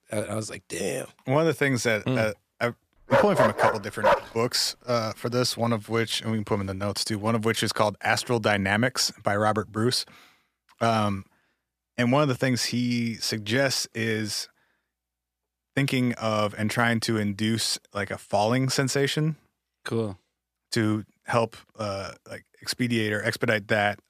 I, I was like damn one of the things that mm. uh, I'm pulling from a couple of different books uh, for this, one of which, and we can put them in the notes too. One of which is called Astral Dynamics by Robert Bruce, um, and one of the things he suggests is thinking of and trying to induce like a falling sensation, cool, to help uh, like expediate or expedite that